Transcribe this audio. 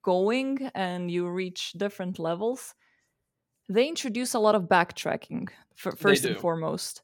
going and you reach different levels, they introduce a lot of backtracking, fr- first and foremost.